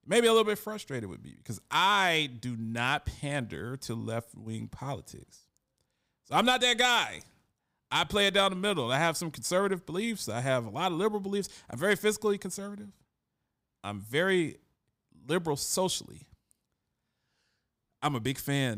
maybe a little bit frustrated with me because I do not pander to left-wing politics. So I'm not that guy. I play it down the middle. I have some conservative beliefs. I have a lot of liberal beliefs. I'm very fiscally conservative. I'm very liberal socially. I'm a big